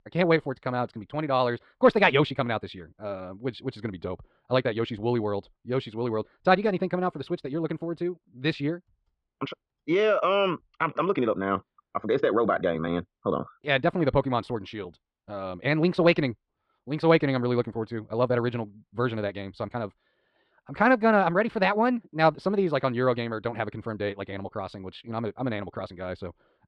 i can't wait for it to come out. it's going to be $20. Of course, they got Yoshi coming out this year, uh, which which is gonna be dope. I like that Yoshi's Woolly World. Yoshi's Woolly World. Todd, you got anything coming out for the Switch that you're looking forward to this year? I'm tr- yeah, um, I'm I'm looking it up now. I forget it's that robot game, man. Hold on. Yeah, definitely the Pokemon Sword and Shield, um, and Link's Awakening. Link's Awakening. I'm really looking forward to. I love that original. Version of that game, so I'm kind of, I'm kind of gonna, I'm ready for that one now. Some of these, like on Eurogamer, don't have a confirmed date, like Animal Crossing, which you know I'm a, I'm an Animal Crossing guy, so